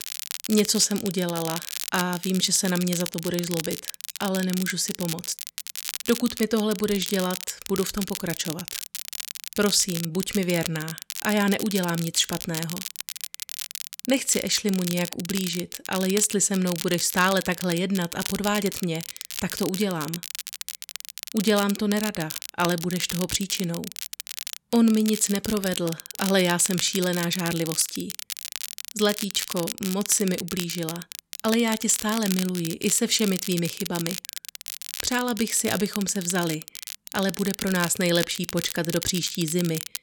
Něco jsem udělala a vím, že se na mě za to budeš zlobit, ale nemůžu si pomoct. Dokud mi tohle budeš dělat, budu v tom pokračovat. Prosím, buď mi věrná a já neudělám nic špatného. Nechci, Ešli, mu nějak ublížit, ale jestli se mnou budeš stále takhle jednat a podvádět mě, tak to udělám. Udělám to nerada, ale budeš toho příčinou. On mi nic neprovedl, ale já jsem šílená žárlivostí. Zlatíčko, moc si mi ublížila, ale já tě stále miluji i se všemi tvými chybami. Přála bych si, abychom se vzali, ale bude pro nás nejlepší počkat do příští zimy,